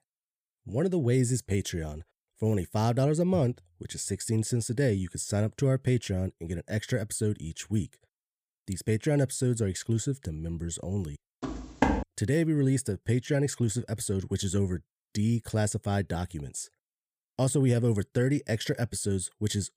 One of the ways is Patreon. For only $5 a month, which is 16 cents a day, you can sign up to our Patreon and get an extra episode each week. These Patreon episodes are exclusive to members only. Today, we released a Patreon exclusive episode, which is over declassified documents. Also, we have over 30 extra episodes, which is